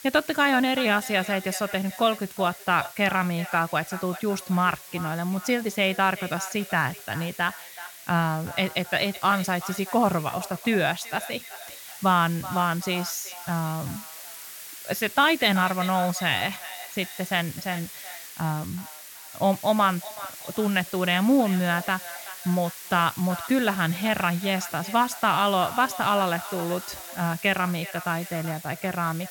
Ja totta kai on eri asia se, että jos sä oot tehnyt 30 vuotta keramiikkaa, kun se sä tuut just markkinoille, mutta silti se ei tarkoita sitä, että, niitä, äh, että et ansaitsisi korvausta työstäsi, vaan, vaan siis... Äh, se taiteen arvo nousee sitten sen, sen ö, oman tunnettuuden ja muun myötä, mutta, mutta kyllähän herra Jestas, vasta alalle tullut ö, keramiikkataiteilija tai